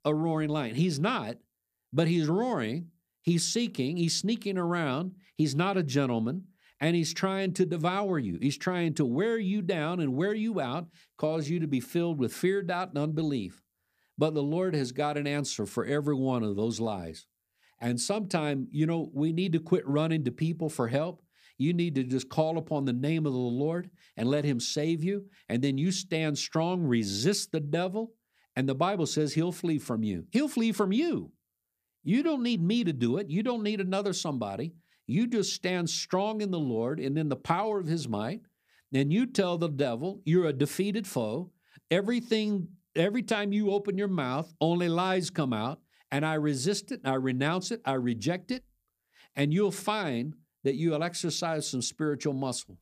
a roaring lion he's not but he's roaring He's seeking, he's sneaking around, he's not a gentleman, and he's trying to devour you. He's trying to wear you down and wear you out, cause you to be filled with fear, doubt, and unbelief. But the Lord has got an answer for every one of those lies. And sometimes, you know, we need to quit running to people for help. You need to just call upon the name of the Lord and let Him save you. And then you stand strong, resist the devil, and the Bible says He'll flee from you. He'll flee from you. You don't need me to do it. You don't need another somebody. You just stand strong in the Lord and in the power of his might. And you tell the devil, You're a defeated foe. Everything, every time you open your mouth, only lies come out. And I resist it. I renounce it. I reject it. And you'll find that you'll exercise some spiritual muscle.